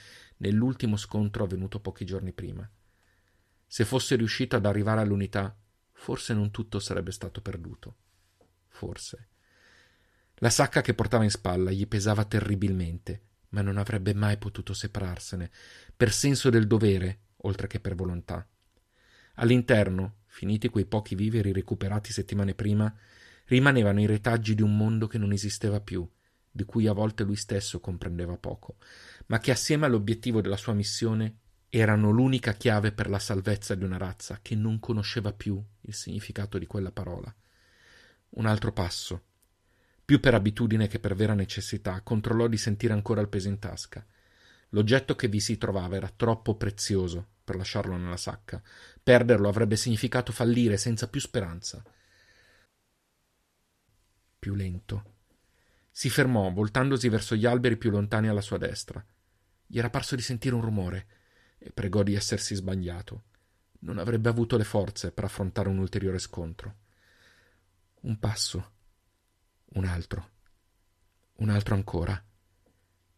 nell'ultimo scontro avvenuto pochi giorni prima. Se fosse riuscito ad arrivare all'unità, forse non tutto sarebbe stato perduto. Forse. La sacca che portava in spalla gli pesava terribilmente, ma non avrebbe mai potuto separarsene per senso del dovere, oltre che per volontà. All'interno, finiti quei pochi viveri recuperati settimane prima, Rimanevano i retaggi di un mondo che non esisteva più, di cui a volte lui stesso comprendeva poco, ma che assieme all'obiettivo della sua missione erano l'unica chiave per la salvezza di una razza che non conosceva più il significato di quella parola. Un altro passo, più per abitudine che per vera necessità, controllò di sentire ancora il peso in tasca. L'oggetto che vi si trovava era troppo prezioso per lasciarlo nella sacca. Perderlo avrebbe significato fallire senza più speranza. più lento. Si fermò, voltandosi verso gli alberi più lontani alla sua destra. Gli era parso di sentire un rumore e pregò di essersi sbagliato. Non avrebbe avuto le forze per affrontare un ulteriore scontro. Un passo. Un altro. Un altro ancora.